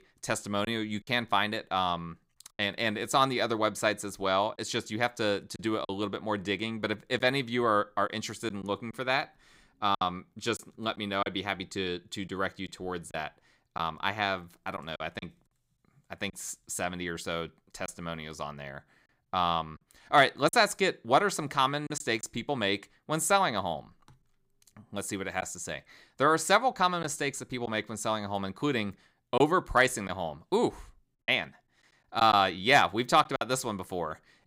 testimonial you can find it, um, and, and it's on the other websites as well it's just you have to, to do it a little bit more digging but if, if any of you are, are interested in looking for that um, just let me know i'd be happy to, to direct you towards that um, i have i don't know i think i think 70 or so testimonials on there um, all right let's ask it what are some common mistakes people make when selling a home let's see what it has to say there are several common mistakes that people make when selling a home including overpricing the home oof man uh, yeah we've talked about this one before